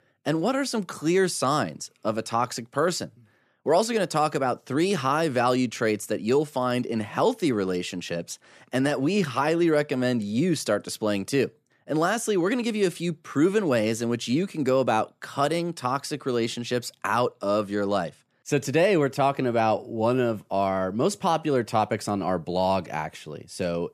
and what are some clear signs of a toxic person? We're also going to talk about three high value traits that you'll find in healthy relationships and that we highly recommend you start displaying too. And lastly, we're going to give you a few proven ways in which you can go about cutting toxic relationships out of your life. So, today we're talking about one of our most popular topics on our blog, actually. So,